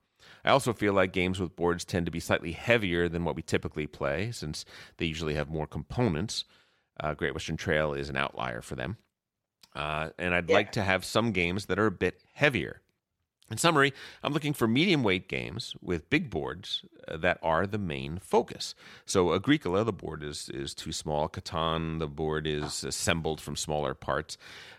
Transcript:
I also feel like games with boards tend to be slightly heavier than what we typically play since they usually have more components. Uh, Great Western Trail is an outlier for them. Uh, and I'd yeah. like to have some games that are a bit heavier. In summary, I'm looking for medium weight games with big boards that are the main focus. So, Agricola, the board is is too small. Catan, the board is assembled from smaller parts.